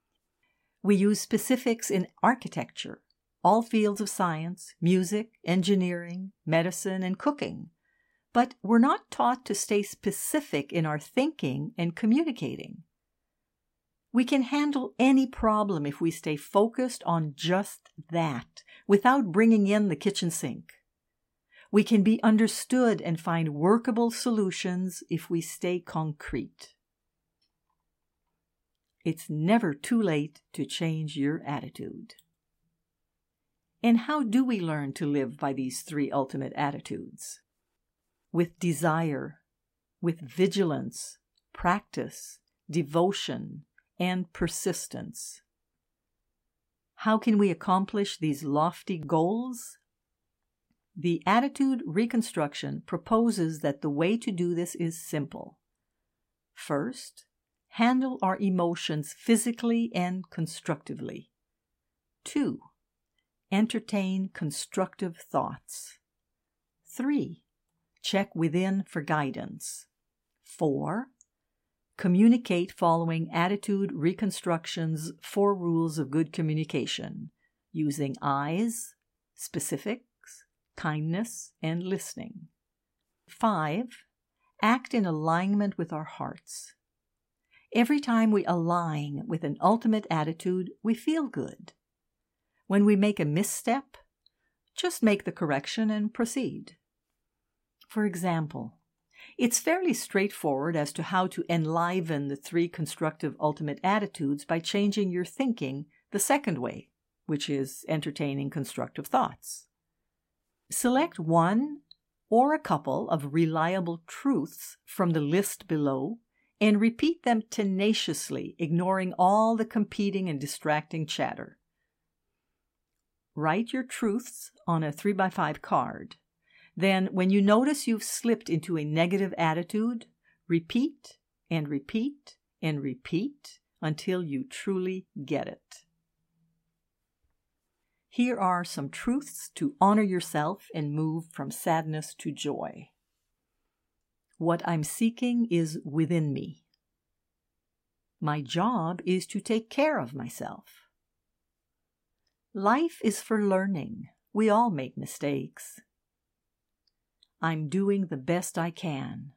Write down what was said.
we use specifics in architecture all fields of science, music, engineering, medicine, and cooking, but we're not taught to stay specific in our thinking and communicating. We can handle any problem if we stay focused on just that without bringing in the kitchen sink. We can be understood and find workable solutions if we stay concrete. It's never too late to change your attitude and how do we learn to live by these three ultimate attitudes with desire with vigilance practice devotion and persistence how can we accomplish these lofty goals the attitude reconstruction proposes that the way to do this is simple first handle our emotions physically and constructively two Entertain constructive thoughts. 3. Check within for guidance. 4. Communicate following attitude reconstructions for rules of good communication using eyes, specifics, kindness, and listening. 5. Act in alignment with our hearts. Every time we align with an ultimate attitude, we feel good. When we make a misstep, just make the correction and proceed. For example, it's fairly straightforward as to how to enliven the three constructive ultimate attitudes by changing your thinking the second way, which is entertaining constructive thoughts. Select one or a couple of reliable truths from the list below and repeat them tenaciously, ignoring all the competing and distracting chatter write your truths on a 3 by 5 card then when you notice you've slipped into a negative attitude repeat and repeat and repeat until you truly get it here are some truths to honor yourself and move from sadness to joy what i'm seeking is within me my job is to take care of myself Life is for learning. We all make mistakes. I'm doing the best I can.